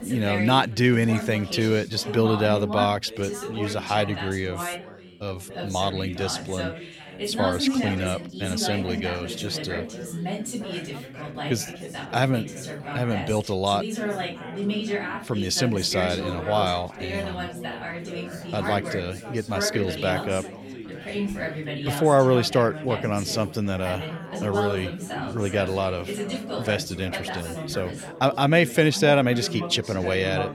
you know, not do anything to it, just build it out of the box, but use a high degree of, of modeling discipline as far as cleanup and assembly goes just to, cause I haven't, I haven't built a lot from the assembly side in a while and I'd like to get my skills back up before I really start working on something that uh, I really, really got a lot of vested interest in. So I, I may finish that. I may just keep chipping away at it.